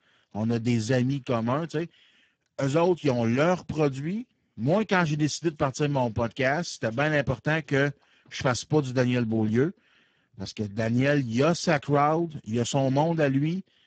On a des amis communs, tu sais. Eux autres, ils ont leurs produits. Moi, quand j'ai décidé de partir mon podcast, c'était bien important que je fasse pas du Daniel Beaulieu. Parce que Daniel, il a sa crowd, il a son monde à lui,